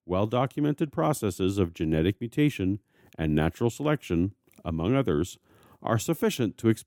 well documented processes of genetic mutation and natural selection, among others, are sufficient to